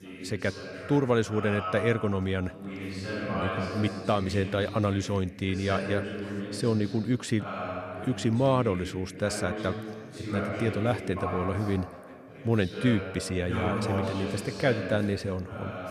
sekä turvallisuuden että ergonomian niin mittaamiseen tai analysointiin ja, ja se on niin yksi Yksi mahdollisuus tässä, että, että näitä tietolähteitä voi olla hyvin monen tyyppisiä ja se miten niitä sitten käytetään, niin se on, on